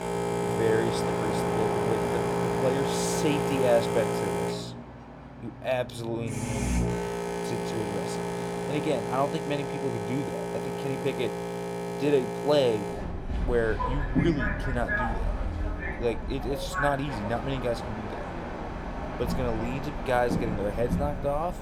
very slippery slope and with the the player safety aspect to this you absolutely need to, to address it and again i don't think many people could do that i think kenny pickett did a play where you really cannot do that like it, it's just not easy not many guys can do that but it's going to lead to guys getting their heads knocked off